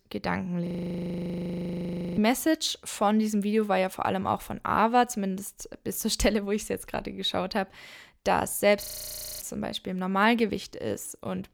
Gedanken lesen. die Message von diesem Video war ja vor allem auch von Ava, zumindest bis zur Stelle, wo ich es jetzt gerade geschaut habe, dass selbst zum Beispiel im Normalgewicht ist und